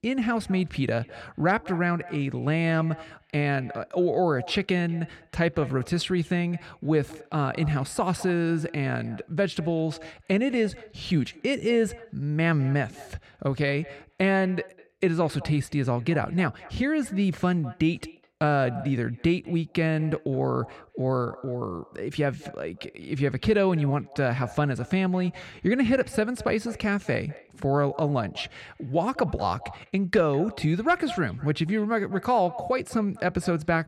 in-house-made pita wrapped around a lamb and or, or a chicken type of rotisserie thing with uh house sauces and vegetables and it is huge it is mammoth okay and it is also tasty as all get out now here is the fun date uh, either date weekend or or or if you have like if you have a kiddo and you want to have fun as a family, you're gonna hit up Seven Spices Cafe for a, a lunch. Walk a block and go to the Ruckus Room, which, if you recall, quite some episodes back